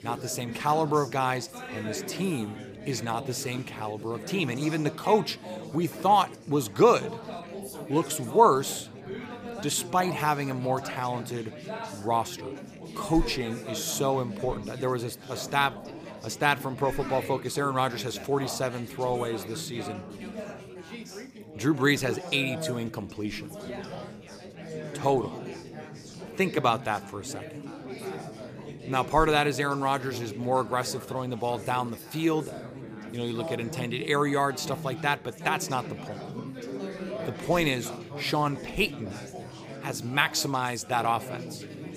not the same caliber of guys, and this team is not the same caliber of team. And even the coach we thought was good. Looks worse, despite having a more talented roster. Coaching is so important. There was a, a stat, a stat from Pro Football Focus. Aaron Rodgers has forty-seven throwaways this season. Drew Brees has eighty-two incompletions. Total. Think about that for a second. Now, part of that is Aaron Rodgers is more aggressive throwing the ball down the field. You know, you look at intended air yards, stuff like that. But that's not the point. The point is, Sean Payton has maximized that offense